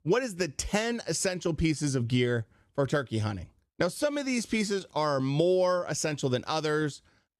What is the 10 essential pieces of gear for turkey hunting? Now, some of these pieces are more essential than others,